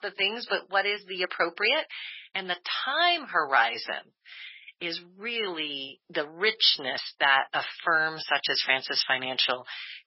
the things but what is the appropriate and the time horizon is really the richness that a firm such as francis financial